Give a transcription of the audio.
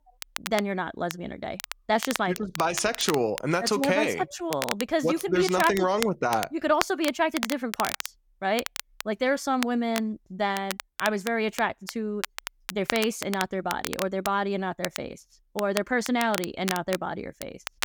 then you're not lesbian or gay. That's just my you're opinion. Just bisexual, and that's, that's okay. More bisexual because you can there's be attracted, nothing wrong with that. You could also be attracted to different parts, right? Like there are some women that I was very attracted to their face and not their body or their body and not their face or their personality and not their body or face